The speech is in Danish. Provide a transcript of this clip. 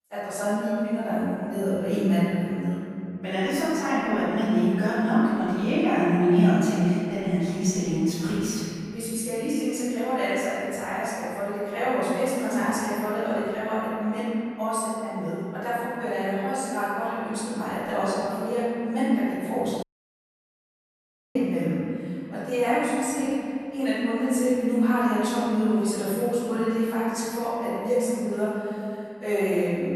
at der så er ni kvinder, der er nomineret, og en mand, der er nomineret. Men er det så et tegn på, at mænd ikke gør nok, når de ikke er nomineret til den her ligestillingens pris? Hvis vi skal have ligestilling, så kræver det altså, at vi tager ejerskab for det. Det kræver vores virksomheder at tage ejerskab for det, og det kræver, at mænd også er med. Og derfor kunne jeg da i allerhøjeste grad godt have ønsket mig, at der også var flere mænd, der gik for os, imellem. Og det er jo sådan set en af grundene til, at vi nu har det her topmøde, hvor vi sætter fokus på det, det er faktisk for, at virksomheder,